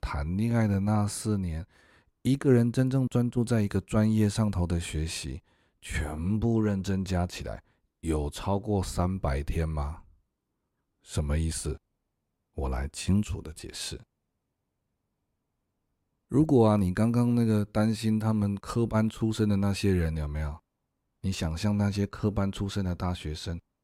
谈恋爱的那四年，一个人真正专注在一个专业上头的学习，全部认真加起来，有超过三百天吗？什么意思？我来清楚的解释。如果啊，你刚刚那个担心他们科班出身的那些人有没有？你想象那些科班出身的大学生